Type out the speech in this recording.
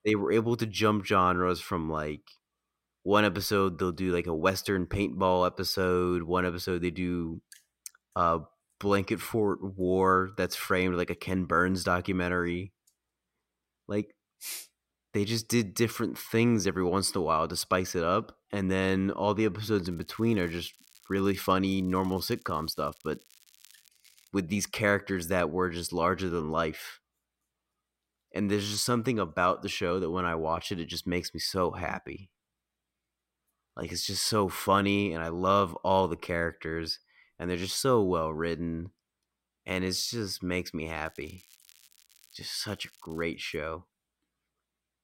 They were able to jump genres from like one episode they'll do like a western paintball episode, one episode they do a blanket fort war that's framed like a Ken Burns documentary. Like they just did different things every once in a while to spice it up and then all the episodes in between are just really funny normal sitcom stuff but with these characters that were just larger than life and there's just something about the show that when i watch it it just makes me so happy like it's just so funny and i love all the characters and they're just so well written and it's just makes me happy just such a great show